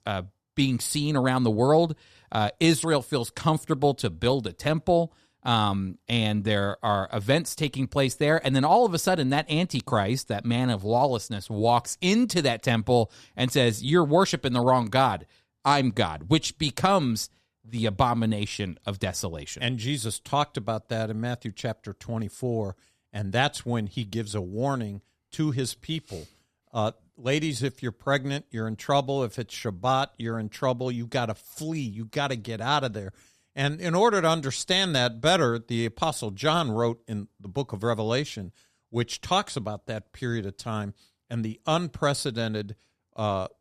Uh, being seen around the world. Uh, Israel feels comfortable to build a temple um, and there are events taking place there. And then all of a sudden that antichrist, that man of lawlessness walks into that temple and says, you're worshiping the wrong God. I'm God, which becomes the abomination of desolation. And Jesus talked about that in Matthew chapter 24. And that's when he gives a warning to his people. Uh, Ladies, if you're pregnant, you're in trouble. If it's Shabbat, you're in trouble. You got to flee. You got to get out of there. And in order to understand that better, the Apostle John wrote in the Book of Revelation, which talks about that period of time and the unprecedented uh,